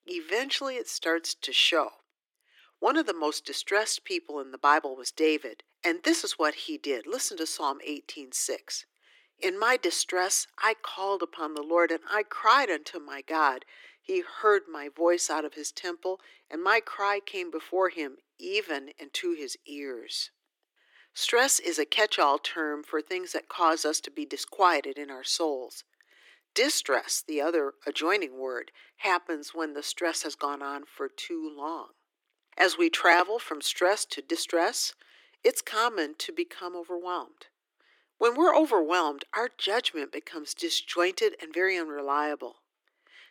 eventually it starts to show one of the most distressed people in the bible was david and this is what he did listen to psalm 18:6 in my distress I called upon the Lord and I cried unto my God he heard my voice out of his temple and my cry came before him even into his ears Stress is a catch-all term for things that cause us to be disquieted in our souls distress the other adjoining word happens when the stress has gone on for too long as we travel from stress to distress it's common to become overwhelmed when we're overwhelmed, our judgment becomes disjointed and very unreliable.